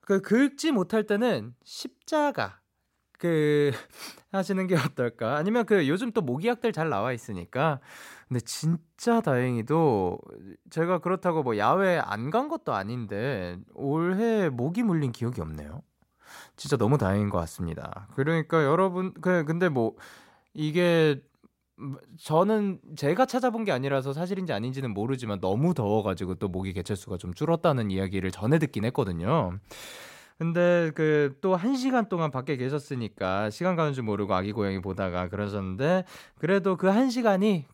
그, 긁지 못할 때는 십자가. 그, 하시는 게 어떨까? 아니면 그, 요즘 또 모기약들 잘 나와 있으니까. 근데 진짜 다행히도 제가 그렇다고 뭐 야외 안간 것도 아닌데 올해 모기 물린 기억이 없네요. 진짜 너무 다행인 것 같습니다. 그러니까 여러분, 그, 근데 뭐 이게 저는 제가 찾아본 게 아니라서 사실인지 아닌지는 모르지만 너무 더워가지고 또 모기 개체 수가 좀 줄었다는 이야기를 전에 듣긴 했거든요. 근데 그또한 시간 동안 밖에 계셨으니까 시간 가는 줄 모르고 아기 고양이 보다가 그러셨는데 그래도 그한 시간이